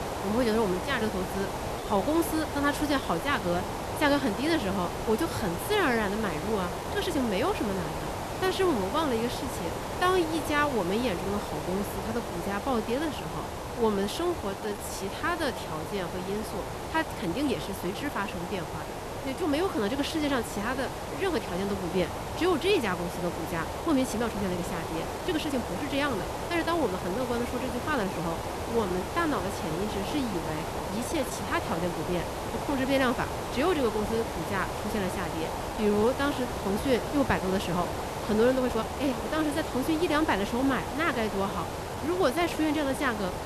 ，我们会觉得我们价值投资好公司，当它出现好价格，价格很低的时候，我就很自然而然的买入啊，这个事情没有什么难的。但是我们忘了一个事情，当一家我们眼中的好公司，它的股价暴跌的时候。我们生活的其他的条件和因素，它肯定也是随之发生变化的，也就没有可能这个世界上其他的任何条件都不变，只有这一家公司的股价莫名其妙出现了一个下跌，这个事情不是这样的。但是当我们很乐观的说这句话的时候，我们大脑的潜意识是以为一切其他条件不变，就控制变量法，只有这个公司股价出现了下跌。比如当时腾讯六百多的时候，很多人都会说：“哎呀，我当时在腾讯一两百的时候买，那该多好。”如果再出现这样的价格